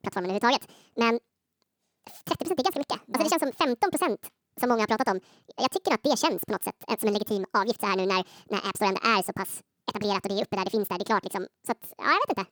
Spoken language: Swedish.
plattformen överhuvudtaget. Men 30 procent, är ganska mycket. Alltså det, är... det känns som 15 procent som många har pratat om jag tycker nog att det känns på något sätt som en legitim avgift så här nu när, när App Store ändå är så pass etablerat och det är uppe där, det finns där, det är klart liksom. Så att, ja, jag vet inte.